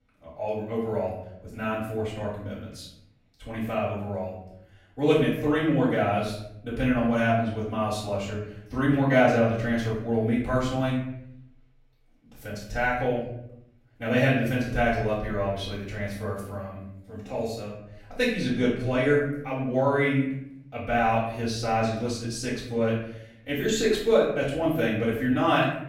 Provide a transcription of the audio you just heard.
overall with nine four star commitments, 25 overall. We're looking at three more guys depending on what happens with miles slusher three more guys out of the transfer portal me personally defensive tackle now they had a defensive tackle up here obviously the transfer from from tulsa i think he's a good player i worried about his size he's listed at six foot and if you're six foot that's one thing but if you're not